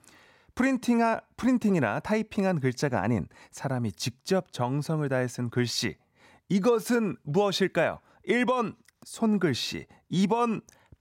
프린팅하, 프린팅이나 타이핑한 글자가 아닌 사람이 직접 정성을 다해 쓴 글씨. 이것은 무엇일까요? 1번 손글씨, 2번